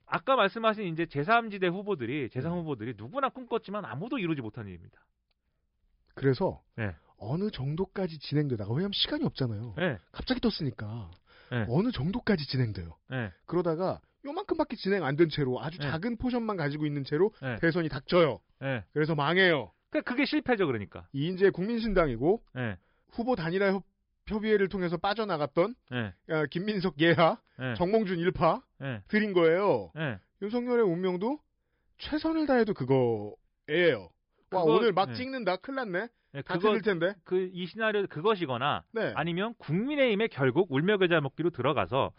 아까 말씀하신 이제 제3지대 후보들이 제3 음. 후보들이 누구나 꿈꿨지만 아무도 이루지 못한 일입니다. 그래서 네. 어느 정도까지 진행되다가 왜냐하면 시간이 없잖아요. 네. 갑자기 떴으니까 네. 어느 정도까지 진행돼요. 네. 그러다가 요만큼밖에 진행 안된 채로 아주 에. 작은 포션만 가지고 있는 채로 에. 대선이 닥쳐요. 에. 그래서 망해요. 그게 그 실패죠. 그러니까. 이인재 국민신당이고 에. 후보 단일화 협, 협의회를 통해서 빠져나갔던 에. 김민석 예하, 에. 정몽준 일파 에. 드린 거예요. 에. 윤석열의 운명도 최선을 다해도 그거예요. 그거, 와, 오늘 막 찍는다 네. 큰일 났네다 네, 찍을 텐데. 그이 시나리오 그것이거나 네. 아니면 국민의 힘에 결국 울며 겨자 먹기로 들어가서